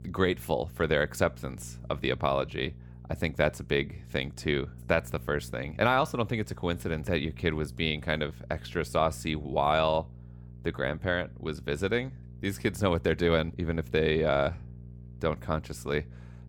grateful for their acceptance of the apology, I think that's a big thing too. That's the first thing. And I also don't think it's a coincidence that your kid was being kind of extra saucy while the grandparent was visiting these kids know what they're doing even if they uh, don't consciously